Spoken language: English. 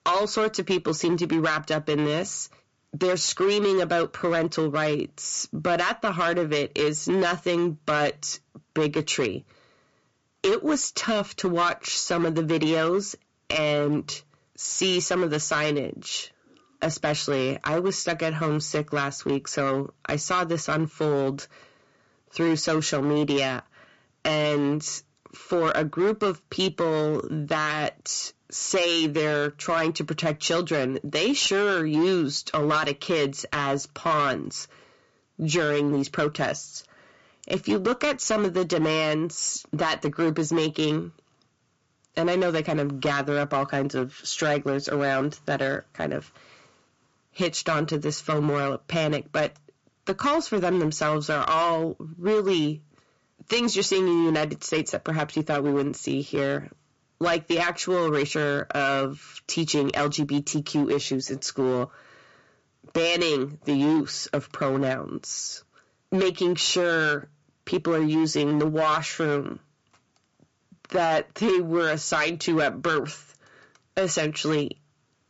All sorts of people seem to be wrapped up in this. They're screaming about parental rights, but at the heart of it is nothing but bigotry. It was tough to watch some of the videos and see some of the signage, especially. I was stuck at home sick last week, so I saw this unfold through social media. And for a group of people that Say they're trying to protect children, they sure used a lot of kids as pawns during these protests. If you look at some of the demands that the group is making, and I know they kind of gather up all kinds of stragglers around that are kind of hitched onto this faux moral panic, but the calls for them themselves are all really things you're seeing in the United States that perhaps you thought we wouldn't see here. Like the actual erasure of teaching LGBTQ issues in school, banning the use of pronouns, making sure people are using the washroom that they were assigned to at birth, essentially